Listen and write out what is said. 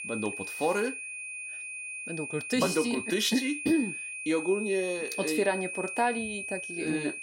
będą potwory. Będą kultyści. I ogólnie. Otwieranie portali, takich. Y,